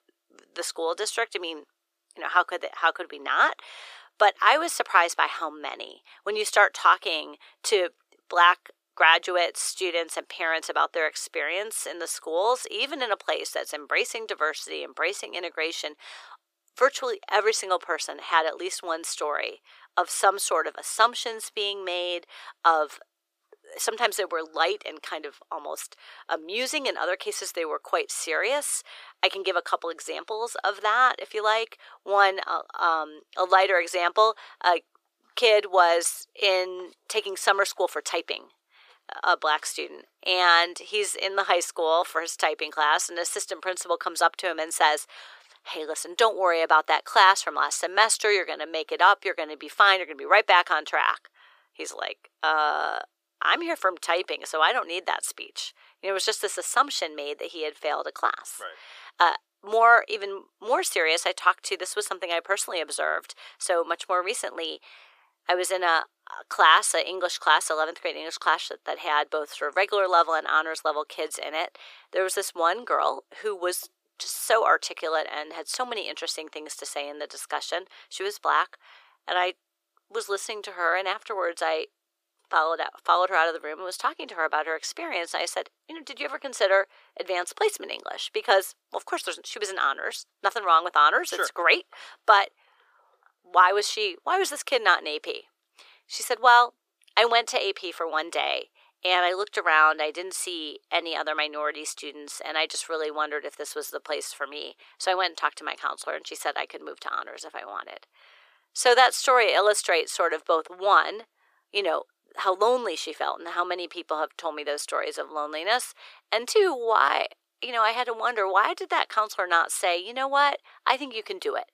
the school district. I mean, you know, how could they, how could we not? But I was surprised by how many. When you start talking to black graduate, students and parents about their experience in the schools, even in a place that's embracing diversity, embracing integration, virtually every single person had at least one story of some sort of assumptions being made of sometimes they were light and kind of almost amusing. in other cases they were quite serious. I can give a couple examples of that if you like. One um, a lighter example, a kid was in taking summer school for typing a black student and he's in the high school for his typing class an assistant principal comes up to him and says hey listen don't worry about that class from last semester you're going to make it up you're going to be fine you're going to be right back on track he's like uh, i'm here from typing so i don't need that speech and it was just this assumption made that he had failed a class right. uh, more even more serious i talked to this was something i personally observed so much more recently i was in a class an english class 11th grade english class that, that had both sort of regular level and honors level kids in it there was this one girl who was just so articulate and had so many interesting things to say in the discussion she was black and i was listening to her and afterwards i followed out, followed her out of the room and was talking to her about her experience and i said you know did you ever consider advanced placement english because well of course there's she was in honors nothing wrong with honors sure. it's great but why was she why was this kid not an ap she said, Well, I went to AP for one day and I looked around. I didn't see any other minority students. And I just really wondered if this was the place for me. So I went and talked to my counselor and she said I could move to honors if I wanted. So that story illustrates sort of both one, you know, how lonely she felt and how many people have told me those stories of loneliness, and two, why. You know, I had to wonder why did that counselor not say, you know what, I think you can do it.